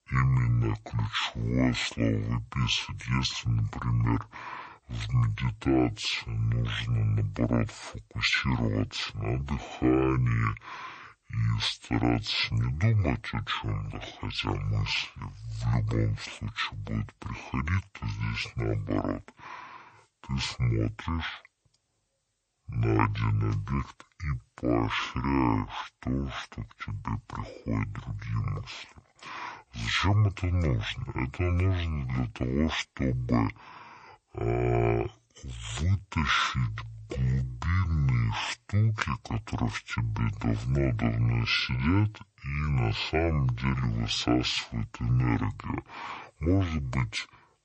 Именно ключевое слово «выписывать». Если, например, в медитации нужно, наоборот, фокусироваться на дыхании и стараться не думать о чем то хотя мысли в любом случае будут приходить, то здесь наоборот. Ты смотришь, на один объект и поощряешь то, что к тебе приходят другие мысли. Зачем это нужно? Это нужно для того, чтобы э, вытащить глубинные штуки, которые в тебе давно-давно сидят и на самом деле высасывают энергию. Может быть,